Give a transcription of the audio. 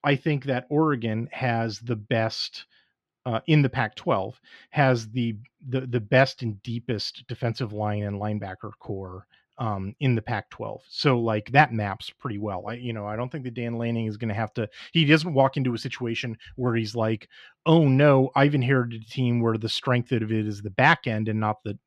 I think that Oregon has the best uh, in the Pac twelve, has the the the best and deepest defensive line and linebacker core um, in the Pac twelve. So like that maps pretty well. I you know, I don't think that Dan Lanning is gonna have to he doesn't walk into a situation where he's like, Oh no, I've inherited a team where the strength of it is the back end and not